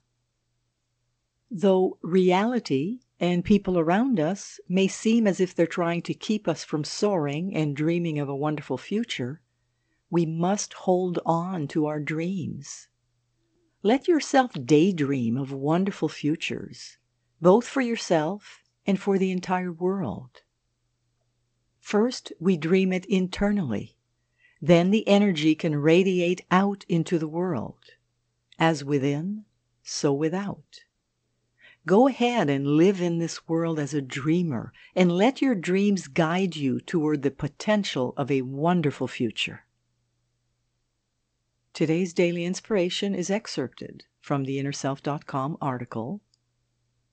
Though reality and people around us may seem as if they're trying to keep us from soaring and dreaming of a wonderful future, we must hold on to our dreams. Let yourself daydream of wonderful futures, both for yourself and for the entire world. First, we dream it internally. Then, the energy can radiate out into the world. As within, so without. Go ahead and live in this world as a dreamer and let your dreams guide you toward the potential of a wonderful future. Today's Daily Inspiration is excerpted from the InnerSelf.com article,